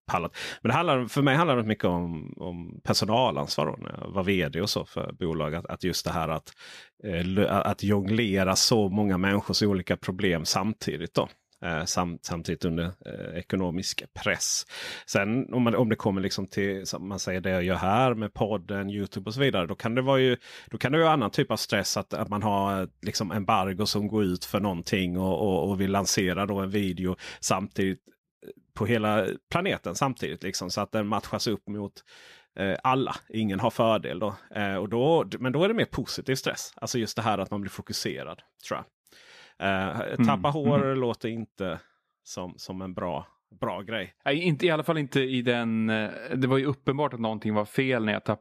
pallat. Men det handlar, för mig handlar det mycket om, om personalansvar. När jag var vd och så för bolaget. Att, att just det här att, eh, att jonglera så många människors olika problem samtidigt. då. Samtidigt under eh, ekonomisk press. Sen om, man, om det kommer liksom till, Som man säger det jag gör här med podden, Youtube och så vidare. Då kan det vara ju då kan det vara annan typ av stress. Att, att man har liksom en bargo som går ut för någonting. Och, och, och vill lansera då en video samtidigt. På hela planeten samtidigt. Liksom, så att den matchas upp mot eh, alla. Ingen har fördel då. Eh, och då. Men då är det mer positiv stress. Alltså just det här att man blir fokuserad. Tror jag Uh, tappa mm, hår mm. låter inte som, som en bra, bra grej. I alla fall inte i den... Det var ju uppenbart att någonting var fel när jag